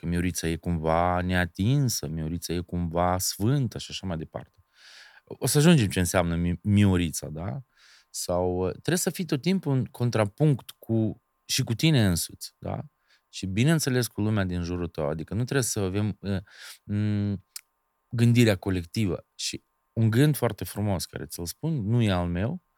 miurița e cumva neatinsă, miurița e cumva sfântă și așa mai departe. O să ajungem ce înseamnă miurița, da? Sau trebuie să fii tot timpul un contrapunct cu și cu tine însuți, da? Și bineînțeles cu lumea din jurul tău, adică nu trebuie să avem m- gândirea colectivă și. Un gând foarte frumos care ți l spun, nu e al meu.